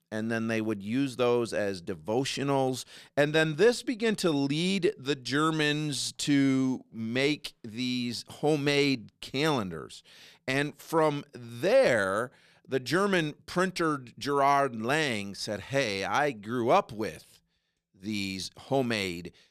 And then they would use those as devotionals. And then this began to lead the Germans to make these homemade calendars. And from there, the German printer Gerard Lang said, Hey, I grew up with. These homemade